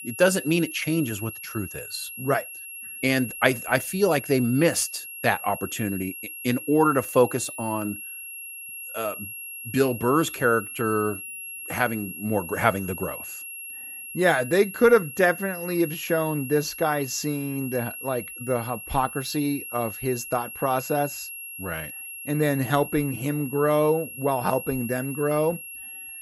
it doesn't mean it changes what the truth is. Right. And I I feel like they missed that opportunity in order to focus on uh, Bill Burr's character having more having the growth. Yeah, they could have definitely have shown this guy seeing the like the hypocrisy of his thought process, right? And then helping him grow while helping them grow,